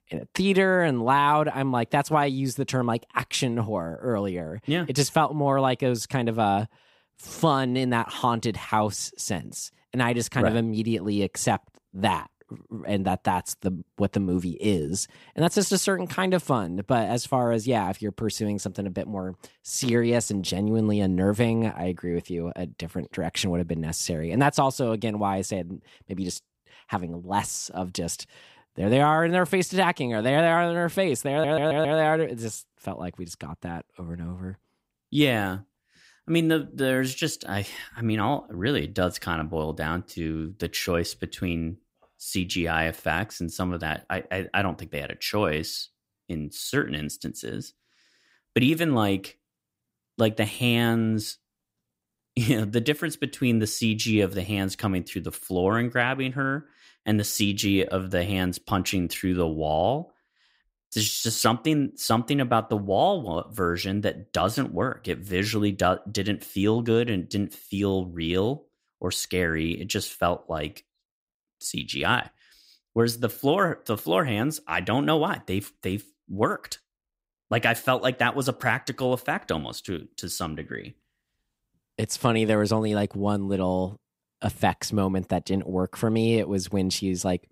in a theater and loud. I'm like, that's why I used the term like action horror earlier. Yeah. It just felt more like it was kind of a fun in that haunted house sense. And I just kind right. of immediately accept that and that that's the what the movie is and that's just a certain kind of fun but as far as yeah if you're pursuing something a bit more serious and genuinely unnerving i agree with you a different direction would have been necessary and that's also again why i said maybe just having less of just there they are in their face attacking or there they are in their face there they are it just felt like we just got that over and over yeah i mean the, there's just i i mean all really it does kind of boil down to the choice between cgi effects and some of that I, I I don't think they had a choice in certain instances but even like like the hands you know the difference between the CG of the hands coming through the floor and grabbing her and the CG of the hands punching through the wall there's just something something about the wall version that doesn't work it visually do- didn't feel good and didn't feel real or scary it just felt like CGI, whereas the floor, the floor hands, I don't know why they they worked. Like I felt like that was a practical effect, almost to, to some degree. It's funny, there was only like one little effects moment that didn't work for me. It was when she's like